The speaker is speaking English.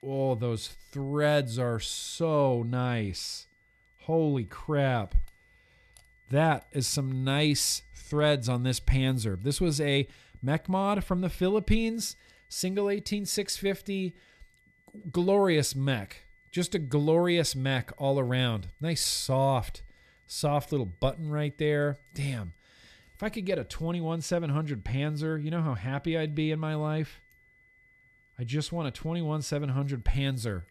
Oh, those threads are so nice. Holy crap. That is some nice threads on this Panzer. This was a mech mod from the Philippines. Single 18650. G- glorious mech. Just a glorious mech all around. Nice soft, soft little button right there. Damn! If I could get a twenty-one seven hundred Panzer, you know how happy I'd be in my life. I just want a twenty-one seven hundred Panzer,